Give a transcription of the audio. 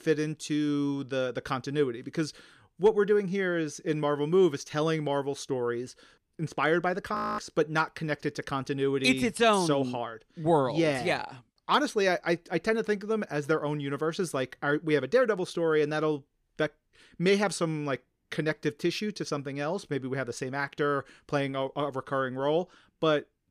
fit into the the continuity because what we're doing here is in marvel move is telling marvel stories inspired by the comics but not connected to continuity it's its own so hard world yeah, yeah. honestly I, I i tend to think of them as their own universes like our, we have a daredevil story and that'll that may have some like connective tissue to something else maybe we have the same actor playing a, a recurring role but